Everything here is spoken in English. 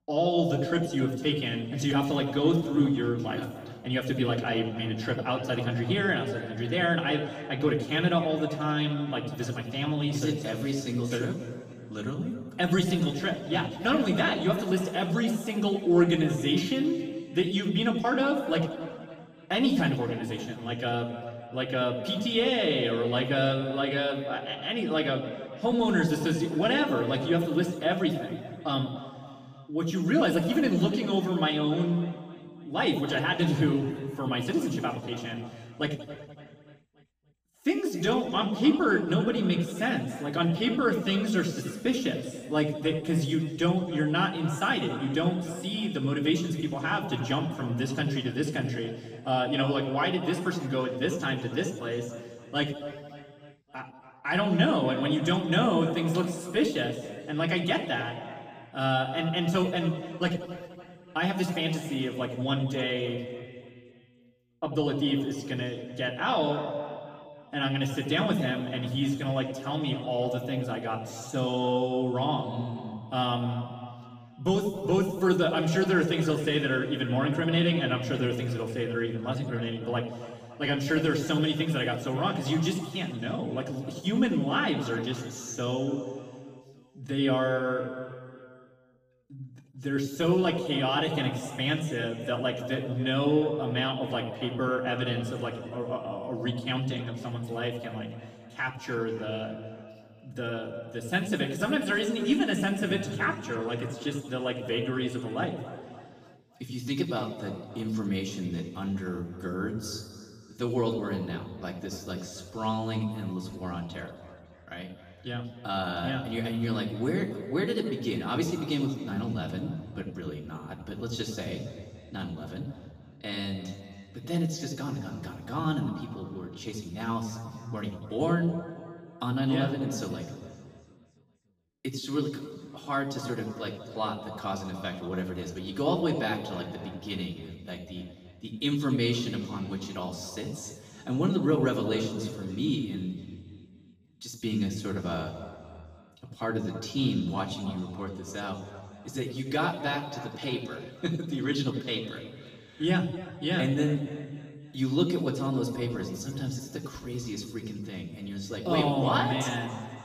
all the trips you have taken, and so you have to like go through oh your God. life, and you have to be like, I made a trip outside the country here and outside the country there, and I I go to Canada all the time, like to visit my family. Is so, it so, every single so, trip, so, literally? Every single trip. Yeah. Oh Not God. only that, you have to list every single organization that you've been a part of, like any kind of organization, like a like a PTA or like a like a any like a homeowners association whatever like you have to list everything um what you realize like even in looking over my own life which i had to do for my citizenship application like Things don't on paper nobody makes sense like on paper things are suspicious like they cuz you don't you're not inside it you don't see the motivations people have to jump from this country to this country uh, you know like why did this person go at this time to this place like i, I don't know and when you don't know things look suspicious and like i get that uh, and and so and like i have this fantasy of like one day Abdul Latif is going to get out and I'm gonna sit down with him and he's gonna like tell me all the things I got so wrong. Mm. Um both, both for the I'm sure there are things he'll say that are even more incriminating, and I'm sure there are things that he'll say that are even less incriminating, but like like I'm sure there are so many things that I got so wrong because you just can't know. Like l- human lives are just so they are. They're so like chaotic and expansive that like that no amount of like paper evidence of like a, a, a recounting of someone's life can like capture the the the sense of it. Because sometimes there isn't even a sense of yeah, it to capture. Yeah. Like it's just the like vagaries of a life. If you think about the information that undergirds the world we're in now, like this like sprawling endless war on terror. Right. Yeah. Uh yeah. and you're and you're like, where where did it begin? Obviously it began with 9-11, but really not. But let's just say nine eleven. And but then it's just gone and gone and gone and gone. And the people who are chasing now s- mm-hmm. weren't even born on 9-11. Yeah. And so like it's really c- hard to sort of like plot the cause and effect or whatever it is. But you go all the way back to like the beginning, the, like the the information upon which it all sits. And one of the real revelations for me in just being a sort of a a part of the team watching you report this out is that you got back to the paper, the original paper. Yeah. Yeah. And then you look at what's on those papers, and sometimes it's the craziest freaking thing. And you're just like, wait, oh, what? Oh, man.